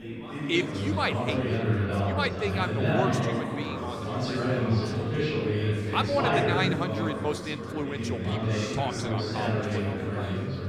If you might hate me, you might think I'm the worst human being on the planet. I'm one of the 900 most influential people who talks about college football.